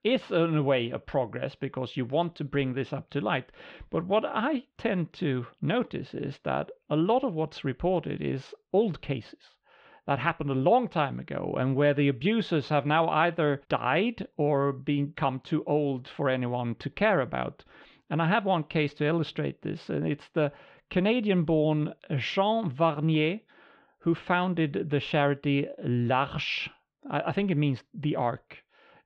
is in a way a progress because you want to bring this up to light. But what I tend to notice is that a lot of what's reported is old cases that happened a long time ago and where the abusers have now either died or become too old for anyone to care about. And I have one case to illustrate this, and it's the Canadian born Jean Varnier. Who founded the charity L'Arche? I think it means the Ark